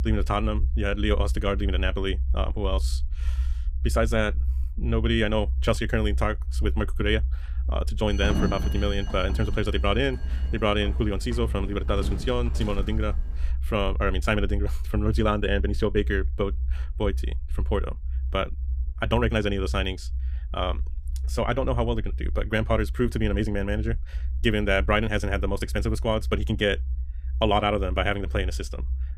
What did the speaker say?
leaving to Tottenham. You had Leo Ostegard leaving to Napoli. Uh, who else? Besides that, nobody, I know Chelsea are currently in talks with Marco Correa uh, to join them for about 50 million. But in terms of players that they brought in, they brought in Julio Anciso from Libertad Asuncion, Simon Adingra from, or I mean Simon Adingra from Norziland, and Benicio Baker Bo- Boiti from Porto. But I don't recognize any of the signings. Um, so i don't know how well they're going to do but graham potter's proved to be an amazing man manager given that bryden hasn't had the most expensive of squads but he can get a lot out of them by having them play in a system